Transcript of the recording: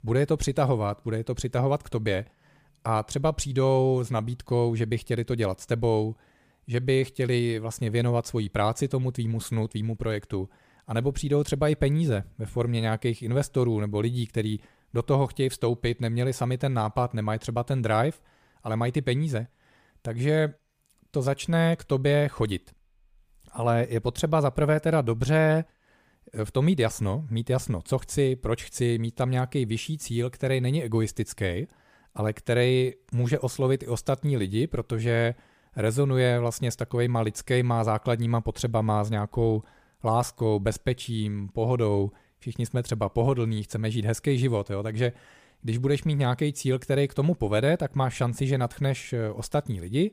Bude to přitahovat, bude to přitahovat k tobě. A třeba přijdou s nabídkou, že by chtěli to dělat s tebou, že by chtěli vlastně věnovat svoji práci tomu tvýmu snu, tvýmu projektu, a nebo přijdou třeba i peníze ve formě nějakých investorů nebo lidí, kteří do toho chtějí vstoupit, neměli sami ten nápad, nemají třeba ten drive, ale mají ty peníze. Takže to začne k tobě chodit. Ale je potřeba za prvé teda dobře v tom mít jasno, mít jasno, co chci, proč chci, mít tam nějaký vyšší cíl, který není egoistický, ale který může oslovit i ostatní lidi, protože rezonuje vlastně s takovými lidskými základníma potřebama, s nějakou láskou, bezpečím, pohodou. Všichni jsme třeba pohodlní, chceme žít hezký život. Jo? Takže když budeš mít nějaký cíl, který k tomu povede, tak máš šanci, že natchneš ostatní lidi.